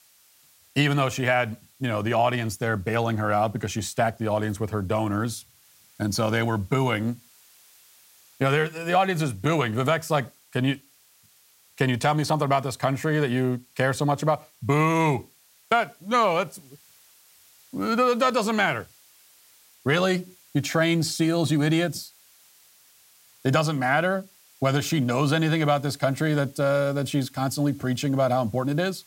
um, even though she had, you know, the audience there bailing her out because she stacked the audience with her donors, and so they were booing, you know, the audience is booing. Vivek's like, can you? Can you tell me something about this country that you care so much about? Boo! That no, that's that doesn't matter. Really? You train seals, you idiots. It doesn't matter whether she knows anything about this country that uh, that she's constantly preaching about how important it is.